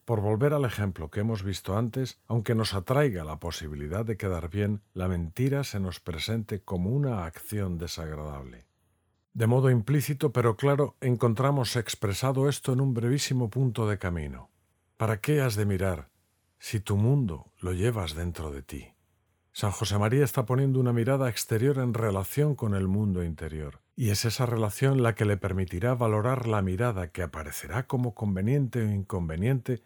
por volver al ejemplo que hemos visto antes, aunque nos atraiga la posibilidad de quedar bien, la mentira se nos presente como una acción desagradable. De modo implícito pero claro, encontramos expresado esto en un brevísimo punto de camino. ¿Para qué has de mirar si tu mundo lo llevas dentro de ti? San José María está poniendo una mirada exterior en relación con el mundo interior. Y es esa relación la que le permitirá valorar la mirada que aparecerá como conveniente o inconveniente